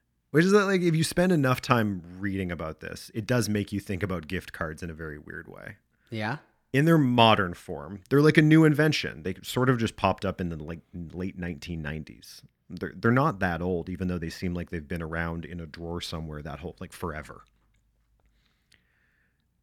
which is that like if you spend enough time reading about this, it does make you think about gift cards in a very weird way. Yeah, in their modern form, they're like a new invention. They sort of just popped up in the like late, late 1990s. They're not that old, even though they seem like they've been around in a drawer somewhere that whole, like forever.